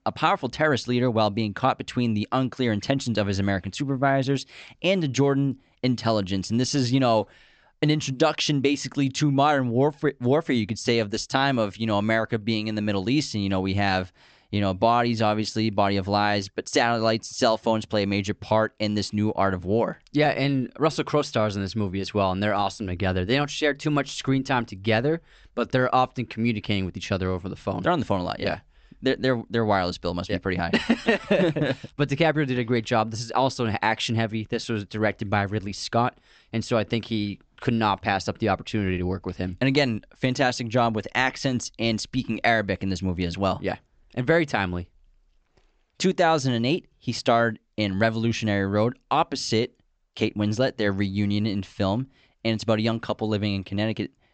a powerful terrorist leader while being caught between the unclear intentions of his American supervisors and the Jordan intelligence. And this is, you know, an introduction basically to modern warfare. warfare you could say of this time of you know America being in the Middle East, and you know we have. You know, bodies obviously, body of lies, but satellites, cell phones play a major part in this new art of war. Yeah, and Russell Crowe stars in this movie as well, and they're awesome together. They don't share too much screen time together, but they're often communicating with each other over the phone. They're on the phone a lot, yeah. yeah. Their their wireless bill must yeah. be pretty high. but DiCaprio did a great job. This is also an action heavy. This was directed by Ridley Scott, and so I think he could not pass up the opportunity to work with him. And again, fantastic job with accents and speaking Arabic in this movie as well. Yeah. And very timely. 2008, he starred in Revolutionary Road opposite Kate Winslet, their reunion in film. And it's about a young couple living in Connecticut